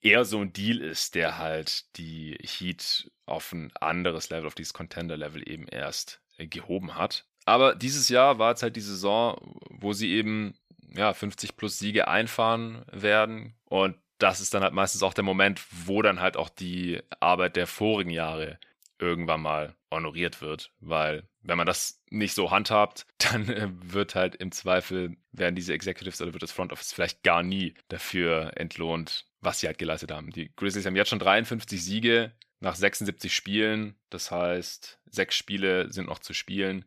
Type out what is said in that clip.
eher so ein Deal ist, der halt die Heat auf ein anderes Level, auf dieses Contender-Level eben erst äh, gehoben hat. Aber dieses Jahr war es halt die Saison, wo sie eben ja, 50 plus Siege einfahren werden. Und das ist dann halt meistens auch der Moment, wo dann halt auch die Arbeit der vorigen Jahre. Irgendwann mal honoriert wird, weil wenn man das nicht so handhabt, dann wird halt im Zweifel, werden diese Executives oder wird das Front Office vielleicht gar nie dafür entlohnt, was sie halt geleistet haben. Die Grizzlies haben jetzt schon 53 Siege nach 76 Spielen. Das heißt, sechs Spiele sind noch zu spielen.